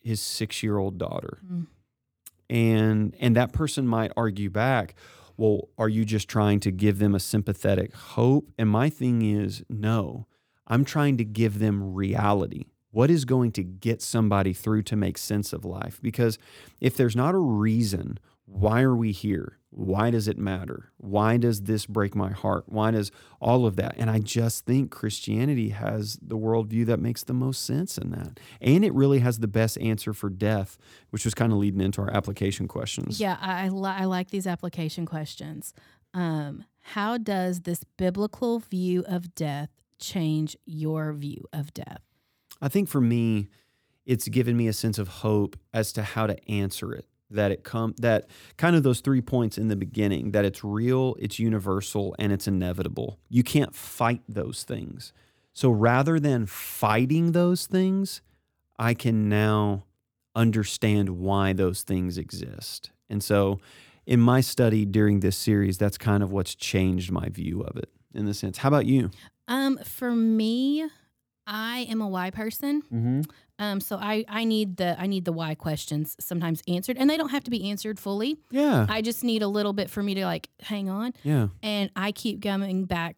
his 6-year-old daughter? Mm-hmm. And and that person might argue back, "Well, are you just trying to give them a sympathetic hope?" And my thing is no. I'm trying to give them reality. What is going to get somebody through to make sense of life? Because if there's not a reason why are we here? Why does it matter? Why does this break my heart? Why does all of that? And I just think Christianity has the worldview that makes the most sense in that. And it really has the best answer for death, which was kind of leading into our application questions. Yeah, I, li- I like these application questions. Um, how does this biblical view of death change your view of death? I think for me, it's given me a sense of hope as to how to answer it. That it come that kind of those three points in the beginning, that it's real, it's universal, and it's inevitable. You can't fight those things. So rather than fighting those things, I can now understand why those things exist. And so in my study during this series, that's kind of what's changed my view of it in the sense. How about you? Um, for me, I am a why person. Mm-hmm. Um so I I need the I need the why questions sometimes answered and they don't have to be answered fully. Yeah. I just need a little bit for me to like hang on. Yeah. And I keep going back